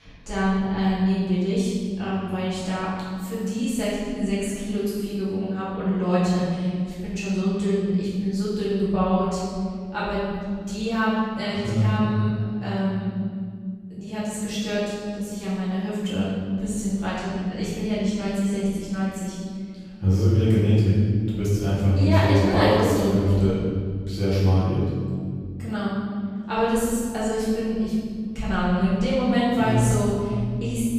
dann äh, nehmen wir dich, äh, weil ich da für die sechs, sechs Kilo zu viel gewogen habe. Und Leute, ich bin schon so dünn. Ich bin so dünn gebaut. Aber die haben, äh, ja. die haben, ähm, die hat es gestört, dass ich ja meine Hüfte ein bisschen breiter bin. Ich bin ja nicht 90, 60, 90. Also, es ist wieder Genetik. Du bist einfach nicht ja, so gebaut, dass so. deine Hüfte sehr schmal wird. Genau. Aber das ist, also ich bin, ich, keine Ahnung, ja. in dem Moment war ja. ich so, ich,